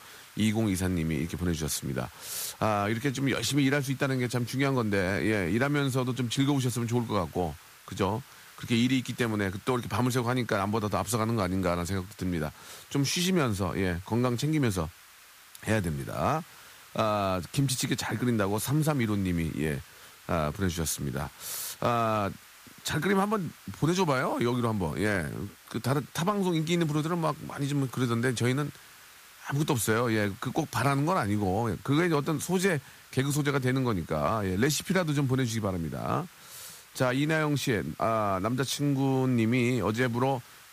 2024님이 이렇게 보내주셨습니다. 아, 이렇게 좀 열심히 일할 수 있다는 게참 중요한 건데, 예, 일하면서도 좀 즐거우셨으면 좋을 것 같고, 그죠? 그렇게 일이 있기 때문에, 또 이렇게 밤을 새고 하니까 안보다더 앞서가는 거 아닌가라는 생각도 듭니다. 좀 쉬시면서, 예, 건강 챙기면서 해야 됩니다. 아, 김치찌개 잘 끓인다고, 삼삼이로님이, 예, 아, 보내주셨습니다. 아, 잘 그림 한번 보내줘봐요 여기로 한번 예그 다른 타 방송 인기 있는 프로들은 막 많이 좀 그러던데 저희는 아무것도 없어요 예그꼭 바라는 건 아니고 그게 이제 어떤 소재 개그 소재가 되는 거니까 예. 레시피라도 좀 보내주시기 바랍니다 자 이나영 씨 아, 남자 친구님이 어제 부로